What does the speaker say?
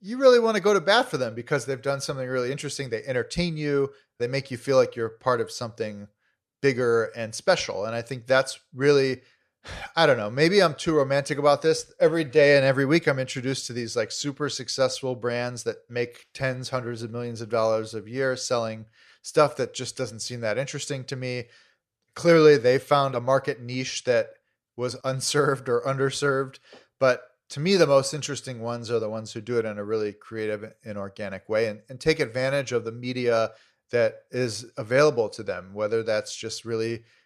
you really want to go to bat for them because they've done something really interesting. They entertain you, they make you feel like you're part of something bigger and special. And I think that's really. I don't know. Maybe I'm too romantic about this. Every day and every week, I'm introduced to these like super successful brands that make tens, hundreds of millions of dollars a year selling stuff that just doesn't seem that interesting to me. Clearly, they found a market niche that was unserved or underserved. But to me, the most interesting ones are the ones who do it in a really creative and organic way and and take advantage of the media that is available to them, whether that's just really